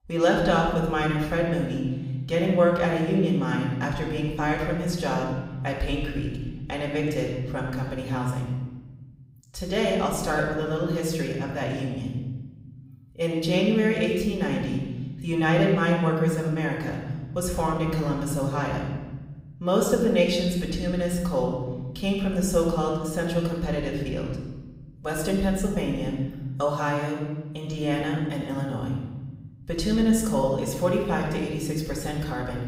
We left off with miner Fred Mooney. Getting work at a union mine after being fired from his job at Paint Creek and evicted from company housing. Today I'll start with a little history of that union. In January 1890, the United Mine Workers of America was formed in Columbus, Ohio. Most of the nation's bituminous coal came from the so called Central Competitive Field Western Pennsylvania, Ohio, Indiana, and Illinois. Bituminous coal is 45 to 86 percent carbon